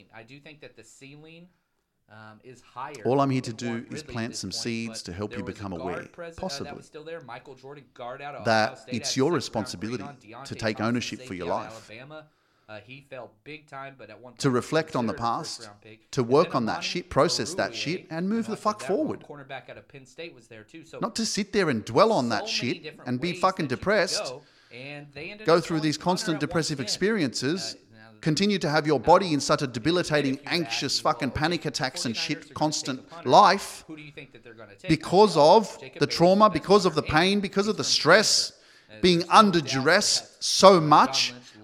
All I'm here to do is plant some seeds to help you become aware, possibly, that it's your responsibility to take ownership for your life, to reflect on the past, to work on that shit, process that shit, and move the fuck forward. Not to sit there and dwell on that shit and be fucking depressed go through these constant depressive experiences continue to have your body in such a debilitating anxious fucking panic attacks and shit constant life because of the trauma because of the pain because of the stress being under duress so much